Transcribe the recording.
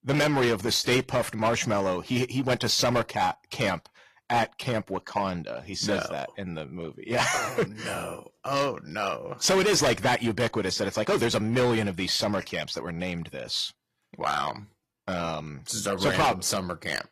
the memory of the stay puffed marshmallow." He he went to summer ca- camp at Camp Wakanda. He says no. that in the movie. Yeah. Oh, no. Oh no. So it is like that ubiquitous that it's like oh there's a million of these summer camps that were named this. Wow. Um, Just a so problem summer camp?